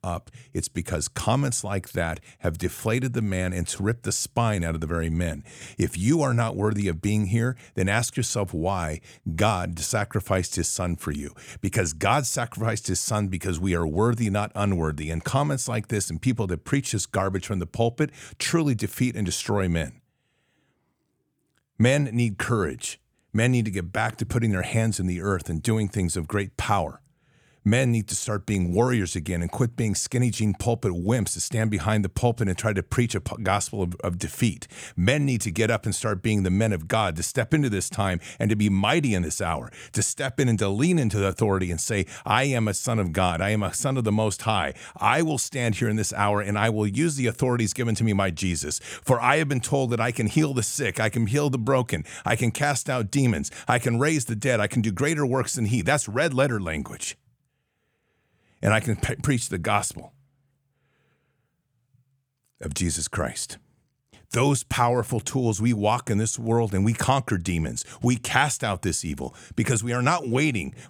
up. It's because comments like that have deflated the man and ripped the spine out of the very men. If you are not worthy of being here, then ask yourself why God sacrificed his son for you. Because God sacrificed his son because we are worthy, not unworthy. And comments like this and people that preach this garbage from the pulpit truly defeat and destroy men. Men need courage. Men need to get back to putting their hands in the earth and doing things of great power. Men need to start being warriors again and quit being skinny jean pulpit wimps to stand behind the pulpit and try to preach a gospel of, of defeat. Men need to get up and start being the men of God to step into this time and to be mighty in this hour, to step in and to lean into the authority and say, I am a son of God. I am a son of the Most High. I will stand here in this hour and I will use the authorities given to me by Jesus. For I have been told that I can heal the sick. I can heal the broken. I can cast out demons. I can raise the dead. I can do greater works than He. That's red letter language. And I can p- preach the gospel of Jesus Christ. Those powerful tools, we walk in this world and we conquer demons. We cast out this evil because we are not waiting